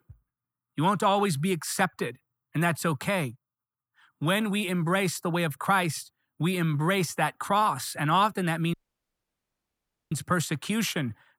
You won't always be accepted, and that's okay. When we embrace the way of Christ, we embrace that cross, and often that means persecution